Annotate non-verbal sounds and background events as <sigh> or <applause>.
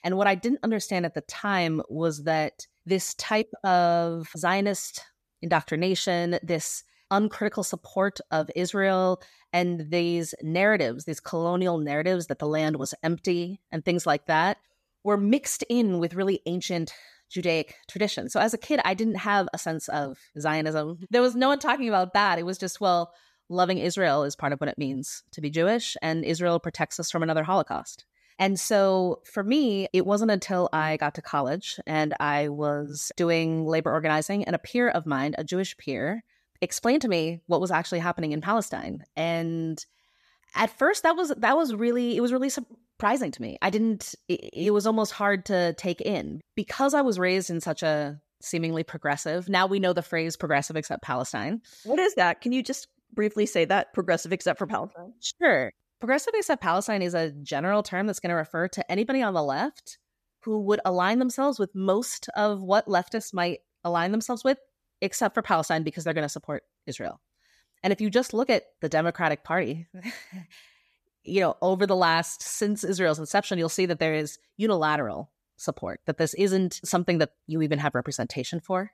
and what i didn't understand at the time was that this type of zionist indoctrination this uncritical support of israel and these narratives these colonial narratives that the land was empty and things like that were mixed in with really ancient judaic traditions so as a kid i didn't have a sense of zionism there was no one talking about that it was just well loving israel is part of what it means to be jewish and israel protects us from another holocaust and so for me it wasn't until i got to college and i was doing labor organizing and a peer of mine a jewish peer explain to me what was actually happening in palestine and at first that was that was really it was really surprising to me i didn't it, it was almost hard to take in because i was raised in such a seemingly progressive now we know the phrase progressive except palestine what is that can you just briefly say that progressive except for palestine sure progressive except palestine is a general term that's going to refer to anybody on the left who would align themselves with most of what leftists might align themselves with Except for Palestine, because they're going to support Israel. And if you just look at the Democratic Party, <laughs> you know, over the last, since Israel's inception, you'll see that there is unilateral support, that this isn't something that you even have representation for,